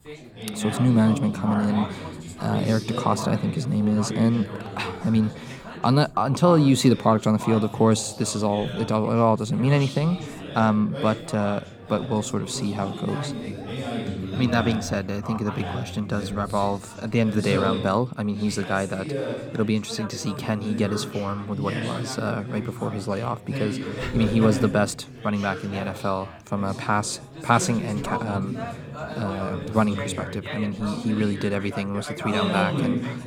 so it's new management coming in uh, eric dacosta i think his name is and uh, i mean the, until you see the product on the field, of course, this is all it all, it all doesn't mean anything. Um, but uh, but we'll sort of see how it goes. I mean, that being said, I think the big question does revolve at the end of the day around Bell. I mean, he's the guy that it'll be interesting to see. Can he get his form with what he was uh, right before his layoff? Because I mean, he was the best running back in the NFL from a pass passing and. Ca- um, uh, running perspective i mean he he really did everything and was the three down back and